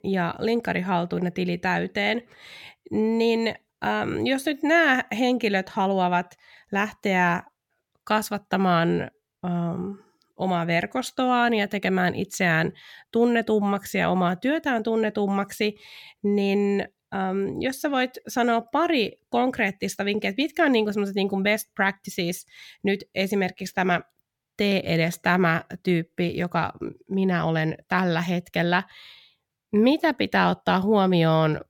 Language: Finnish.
ja linkkari ne tili täyteen, niin um, jos nyt nämä henkilöt haluavat lähteä kasvattamaan um, omaa verkostoaan ja tekemään itseään tunnetummaksi ja omaa työtään tunnetummaksi, niin Um, jos sä voit sanoa pari konkreettista vinkkiä, mitkä on niin semmoiset niin best practices, nyt esimerkiksi tämä tee edes tämä tyyppi, joka minä olen tällä hetkellä, mitä pitää ottaa huomioon